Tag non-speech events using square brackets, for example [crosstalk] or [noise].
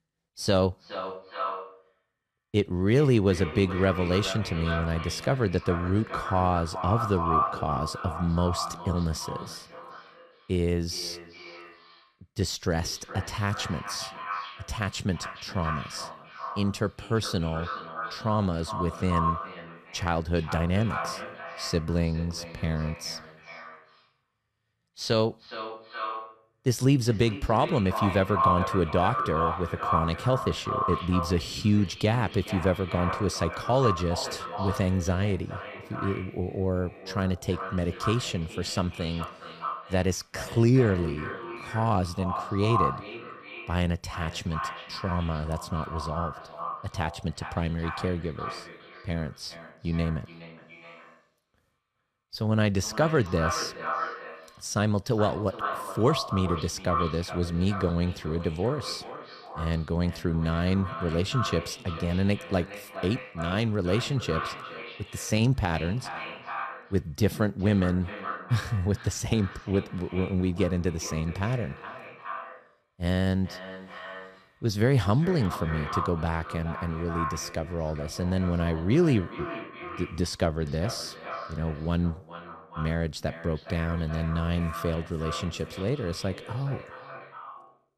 So, it really was a big revelation to me when I discovered that the root cause of the root cause of most illnesses is distressed attachments, attachment traumas, interpersonal traumas within childhood dynamics, siblings, parents. So, this leaves a big problem if you've ever gone to a doctor with a chronic health issue. It leaves a huge gap if you've ever gone to a psychologist with anxiety you, or, or trying to take medication for something that is clearly caused and created by an attachment trauma that's not resolved, attachment to primary caregivers, parents, you name it. So when I discovered this, simultaneously well what forced me to discover this was me going through a divorce and going through nine relationships again and like eight nine relationships with the same patterns with different women [laughs] with the same with when we get into the same pattern and it was very humbling for me to go back and and really discover all this and then when i really d- discovered this you know one marriage that broke down and then nine failed relationships later it's like oh